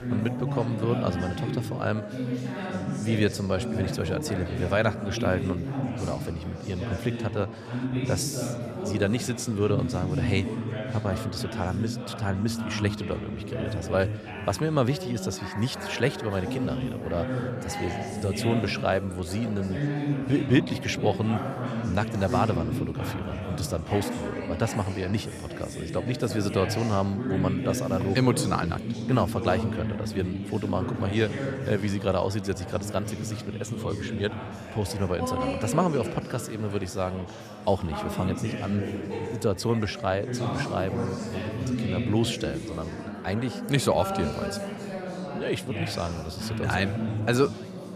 und mitbekommen würden, also meine Tochter vor allem, wie wir zum Beispiel, wenn ich solche erzähle, wie wir Weihnachten gestalten und, oder auch wenn ich mit ihr einen Konflikt hatte, dass sie da nicht sitzen würde und sagen würde, hey, Papa, ich finde das total, total Mist, wie schlecht du da über mich geredet hast. Weil was mir immer wichtig ist, dass ich nicht schlecht über meine Kinder rede oder dass wir Situationen beschreiben, wo sie ihnen bildlich gesprochen nackt in der Badewanne fotografiere und das dann posten würde, weil das machen wir ja nicht im Podcast. Also ich glaube nicht, dass wir Situationen haben, wo man das analog. Emotional genau, nackt. Genau, vergleichen könnte, dass wir ein Foto machen, guck mal hier, wie sie gerade aussieht, sie hat sich gerade das ganze Gesicht mit Essen voll geschmiert, poste ich mal bei Instagram. Und das machen wir auf Podcast-Ebene, würde ich sagen, auch nicht. Wir fangen jetzt nicht an, Situationen beschrei- zu beschreiben, wo wir unsere Kinder bloßstellen, sondern eigentlich... Nicht so oft jedenfalls. Nee, ja, ich würde nicht sagen, dass es so ist. Nein, also